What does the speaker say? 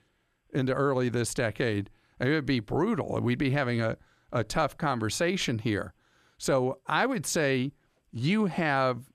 into early this decade, it would be brutal. We'd be having a, a tough conversation here. So I would say you have